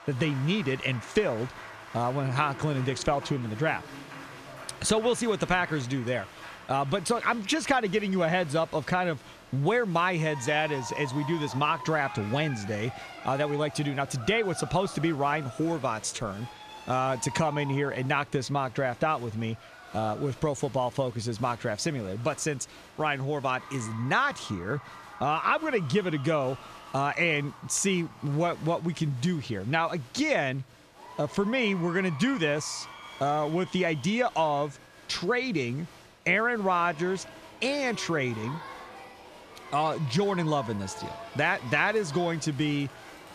that they needed and filled uh, when when hot Clinton and Dix fell to him in the draft. So we'll see what the Packers do there. Uh, but so I'm just kind of giving you a heads up of kind of where my head's at as as we do this mock draft Wednesday uh, that we like to do. Now today was supposed to be Ryan Horvat's turn. Uh, to come in here and knock this mock draft out with me uh, with Pro Football Focus's mock draft simulator, but since Ryan Horvat is not here, uh, I'm going to give it a go uh, and see what what we can do here. Now, again, uh, for me, we're going to do this uh, with the idea of trading Aaron Rodgers and trading uh, Jordan Love in this deal. That that is going to be uh,